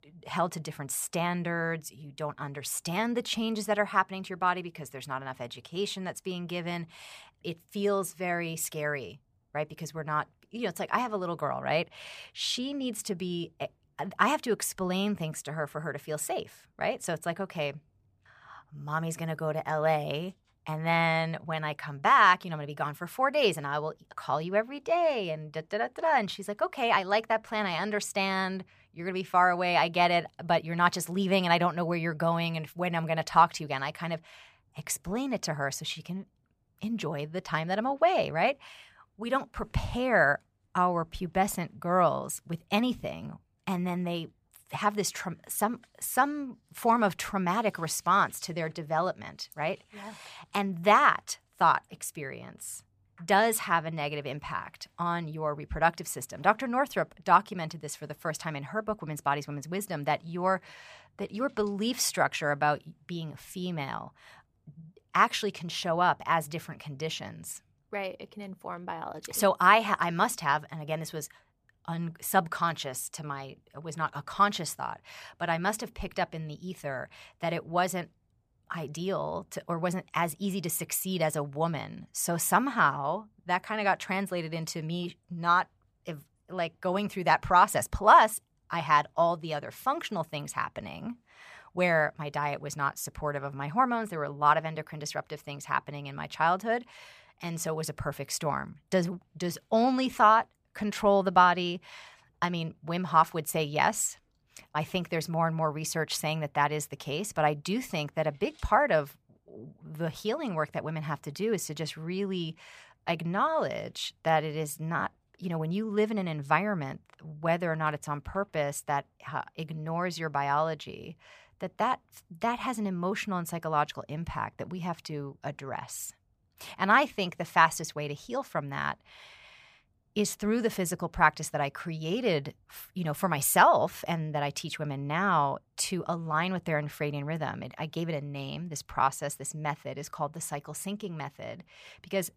held to different standards. You don't understand the changes that are happening to your body because there's not enough education that's being given. It feels very scary. Right, because we're not, you know, it's like I have a little girl, right? She needs to be. I have to explain things to her for her to feel safe, right? So it's like, okay, mommy's gonna go to LA, and then when I come back, you know, I'm gonna be gone for four days, and I will call you every day. And da da da da. And she's like, okay, I like that plan. I understand you're gonna be far away. I get it, but you're not just leaving, and I don't know where you're going and when I'm gonna talk to you again. I kind of explain it to her so she can enjoy the time that I'm away, right? we don't prepare our pubescent girls with anything and then they have this tra- some, some form of traumatic response to their development right yeah. and that thought experience does have a negative impact on your reproductive system dr northrup documented this for the first time in her book women's bodies women's wisdom that your that your belief structure about being a female actually can show up as different conditions right it can inform biology so i, ha- I must have and again this was un- subconscious to my it was not a conscious thought but i must have picked up in the ether that it wasn't ideal to, or wasn't as easy to succeed as a woman so somehow that kind of got translated into me not ev- like going through that process plus i had all the other functional things happening where my diet was not supportive of my hormones there were a lot of endocrine disruptive things happening in my childhood and so it was a perfect storm. Does, does only thought control the body? I mean, Wim Hof would say yes. I think there's more and more research saying that that is the case. But I do think that a big part of the healing work that women have to do is to just really acknowledge that it is not, you know, when you live in an environment, whether or not it's on purpose that ignores your biology, that that, that has an emotional and psychological impact that we have to address. And I think the fastest way to heal from that is through the physical practice that I created, f- you know, for myself, and that I teach women now to align with their infradian rhythm. It- I gave it a name. This process, this method, is called the Cycle Sinking Method, because